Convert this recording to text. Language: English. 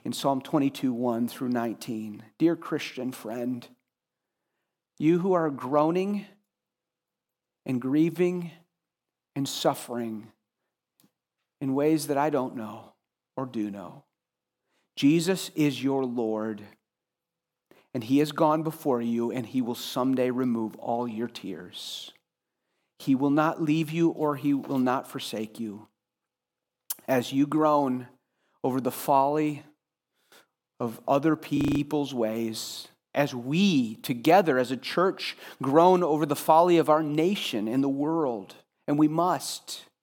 in Psalm 22 1 through 19. Dear Christian friend, you who are groaning and grieving and suffering in ways that I don't know or do know, Jesus is your Lord. And he has gone before you, and he will someday remove all your tears. He will not leave you, or he will not forsake you. As you groan over the folly of other people's ways, as we together as a church groan over the folly of our nation and the world, and we must,